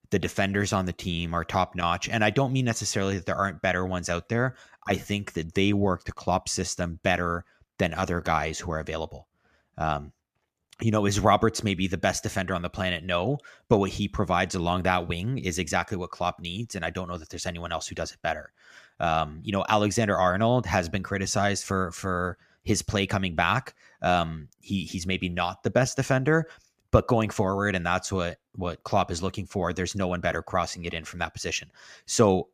The defenders on the team are top notch. And I don't mean necessarily that there aren't better ones out there. I think that they work the Klopp system better than other guys who are available. Um, you know, is Roberts maybe the best defender on the planet? No, but what he provides along that wing is exactly what Klopp needs. And I don't know that there's anyone else who does it better. Um, you know, Alexander Arnold has been criticized for, for, his play coming back, um, he he's maybe not the best defender, but going forward, and that's what what Klopp is looking for. There's no one better crossing it in from that position. So